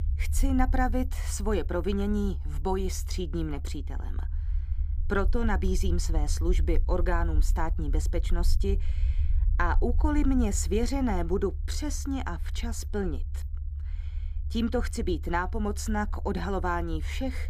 chci napravit svoje provinění v boji s třídním nepřítelem. Proto nabízím své služby orgánům státní bezpečnosti a úkoly mě svěřené budu přesně a včas plnit. Tímto chci být nápomocná k odhalování všech